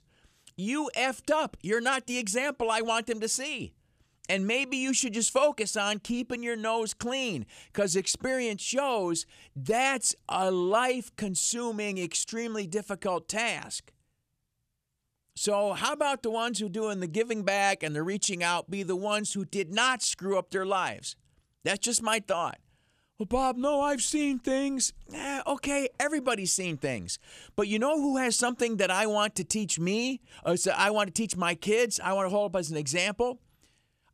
You effed up. You're not the example I want them to see. And maybe you should just focus on keeping your nose clean, because experience shows that's a life-consuming, extremely difficult task. So, how about the ones who doing the giving back and the reaching out be the ones who did not screw up their lives? That's just my thought. Well, Bob, no, I've seen things. Eh, okay, everybody's seen things, but you know who has something that I want to teach me? I want to teach my kids. I want to hold up as an example.